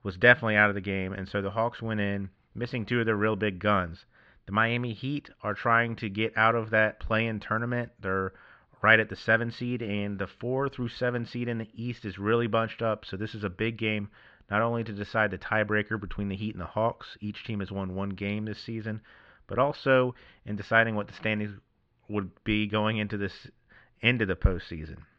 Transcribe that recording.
was definitely out of the game. And so the Hawks went in missing two of their real big guns. The Miami Heat are trying to get out of that play in tournament. They're right at the seven seed, and the four through seven seed in the East is really bunched up. So this is a big game, not only to decide the tiebreaker between the Heat and the Hawks. Each team has won one game this season, but also in deciding what the standings would be going into this end of the postseason.